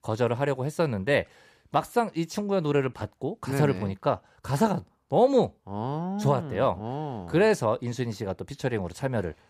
거절을 하려고 했었는데 막상 이 친구의 노래를 받고 가사를 네네. 보니까 가사가 너무 아~ 좋았대요. 아~ 그래서 인순이 씨가 또 피처링으로 참여를